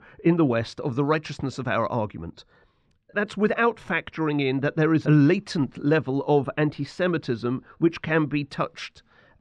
in the West of the righteousness of our argument that's without factoring in that there is a latent level of anti-semitism which can be touched.